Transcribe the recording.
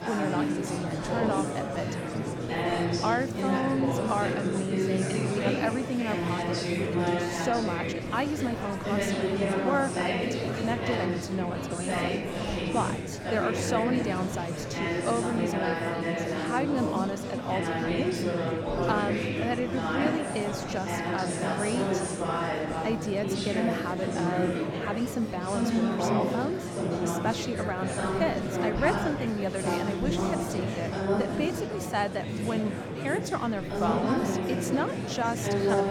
when you're not using it, turn it off at bedtime. Our phones are amazing. We have everything in our pocket. We can do so much. And I use my phone constantly for my work. I need to be connected. I need to know what's going on. But there are so many downsides to overusing our phones, having them on us at all times, um, that it really is just a great idea to get in the habit of having some balance with our cell phones. Especially around our kids. I read something the other day and I wish I had saved it that basically said that when parents are on their phones, it's not just kind of